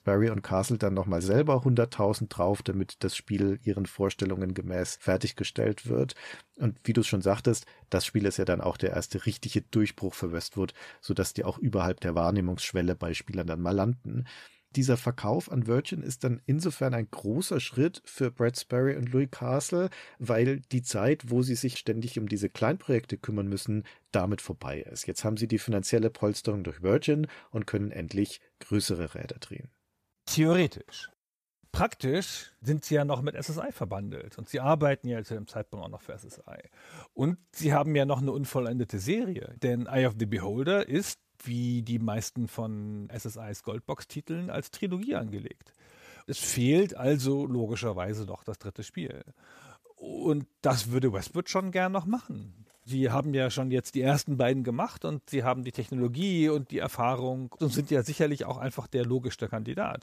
und Castle dann nochmal selber 100.000 drauf, damit das Spiel ihren Vorstellungen gemäß fertiggestellt wird. Und wie du es schon sagtest, das Spiel ist ja dann auch der erste richtige Durchbruch für Westwood, sodass die auch überhalb der Wahrnehmungsschwelle bei Spielern dann mal landen. Dieser Verkauf an Virgin ist dann insofern ein großer Schritt für Bradsbury und Louis Castle, weil die Zeit, wo sie sich ständig um diese Kleinprojekte kümmern müssen, damit vorbei ist. Jetzt haben sie die finanzielle Polsterung durch Virgin und können endlich größere Räder drehen. Theoretisch. Praktisch sind sie ja noch mit SSI verbandelt und sie arbeiten ja zu dem Zeitpunkt auch noch für SSI und sie haben ja noch eine unvollendete Serie, denn Eye of the Beholder ist wie die meisten von SSI's Goldbox-Titeln als Trilogie angelegt. Es fehlt also logischerweise noch das dritte Spiel und das würde Westwood schon gern noch machen. Sie haben ja schon jetzt die ersten beiden gemacht und sie haben die Technologie und die Erfahrung und sind ja sicherlich auch einfach der logischste Kandidat.